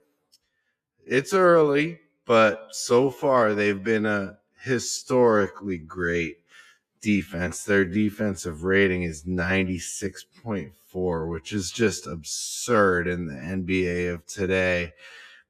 it's early, but so far they've been a historically great defense. Their defensive rating is 96.4, which is just absurd in the NBA of today.